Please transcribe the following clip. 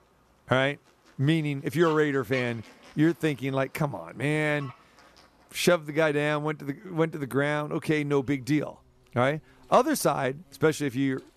All right. Meaning if you're a Raider fan, you're thinking, like, come on, man, shoved the guy down, went to the went to the ground. Okay, no big deal. All right other side, especially if